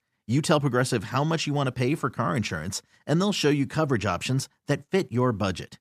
You tell Progressive how much you want to pay for car insurance, and they'll show you coverage options that fit your budget.